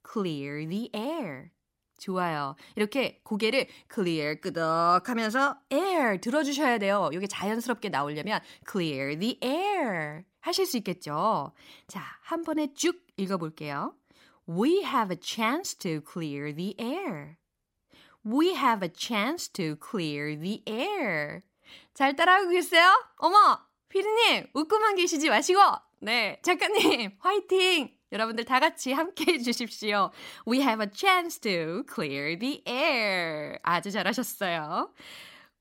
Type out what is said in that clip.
Clear the air. 좋아요. 이렇게 고개를 clear 끄덕 하면서 air 들어주셔야 돼요. 이게 자연스럽게 나오려면 clear the air 하실 수 있겠죠. 자, 한 번에 쭉 읽어 볼게요. We have a chance to clear the air. We have a chance to clear the air. 잘 따라하고 계세요? 어머! 피디님! 웃고만 계시지 마시고! 네. 작가님! 화이팅! 여러분들 다 같이 함께 해주십시오. We have a chance to clear the air. 아주 잘하셨어요.